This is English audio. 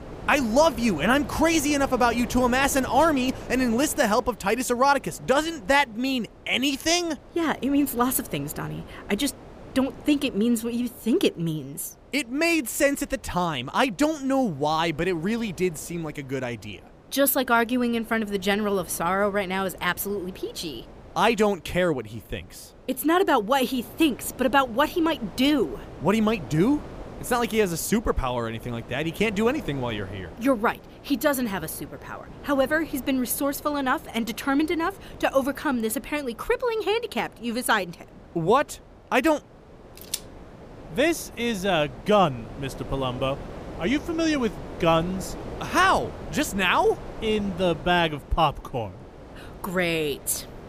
I love you, and I'm crazy enough about you to amass an army and enlist the help of Titus Eroticus. Doesn't that mean anything? Yeah, it means lots of things, Donnie. I just. Don't think it means what you think it means. It made sense at the time. I don't know why, but it really did seem like a good idea. Just like arguing in front of the General of Sorrow right now is absolutely peachy. I don't care what he thinks. It's not about what he thinks, but about what he might do. What he might do? It's not like he has a superpower or anything like that. He can't do anything while you're here. You're right. He doesn't have a superpower. However, he's been resourceful enough and determined enough to overcome this apparently crippling handicap you've assigned him. What? I don't. This is a gun, Mr. Palumbo. Are you familiar with guns? How? Just now? In the bag of popcorn. Great.